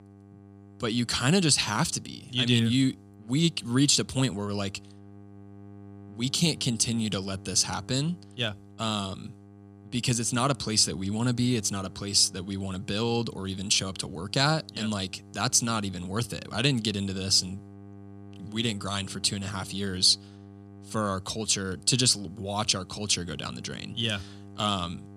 but you kind of just have to be you i do. mean you we reached a point where we're like we can't continue to let this happen yeah um because it's not a place that we want to be it's not a place that we want to build or even show up to work at yeah. and like that's not even worth it i didn't get into this and we didn't grind for two and a half years for our culture to just watch our culture go down the drain yeah um,